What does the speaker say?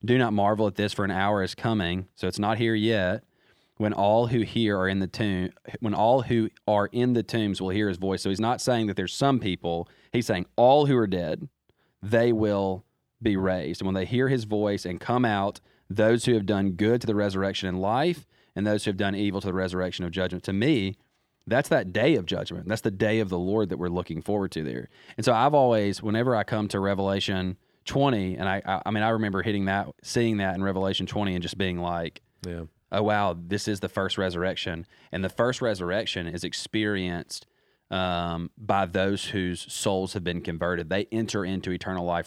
do not marvel at this for an hour is coming, so it's not here yet. When all who hear are in the tom- when all who are in the tombs will hear his voice. So he's not saying that there's some people. He's saying all who are dead, they will be raised. And when they hear his voice and come out, those who have done good to the resurrection in life, and those who have done evil to the resurrection of judgment. To me, that's that day of judgment. That's the day of the Lord that we're looking forward to there. And so I've always whenever I come to Revelation twenty, and I I, I mean I remember hitting that seeing that in Revelation twenty and just being like Yeah. Oh, wow, this is the first resurrection. And the first resurrection is experienced um, by those whose souls have been converted. They enter into eternal